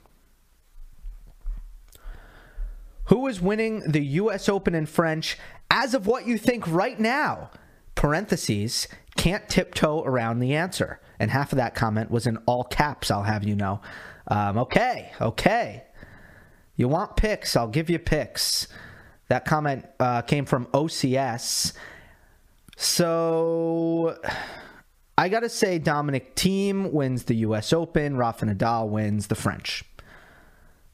Who is winning the U.S. Open and French as of what you think right now? Parentheses. Can't tiptoe around the answer. And half of that comment was in all caps, I'll have you know. Um, okay, okay. You want picks? I'll give you picks. That comment uh, came from OCS. So I got to say, Dominic Team wins the US Open. Rafa Nadal wins the French.